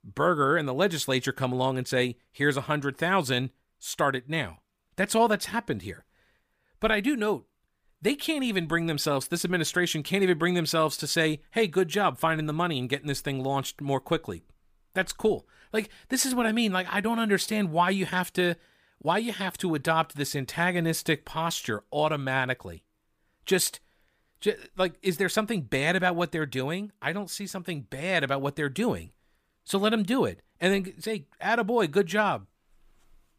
berger and the legislature come along and say here's 100000 start it now that's all that's happened here but i do note they can't even bring themselves this administration can't even bring themselves to say hey good job finding the money and getting this thing launched more quickly that's cool like this is what i mean like i don't understand why you have to why you have to adopt this antagonistic posture automatically just like is there something bad about what they're doing I don't see something bad about what they're doing so let them do it and then say add boy good job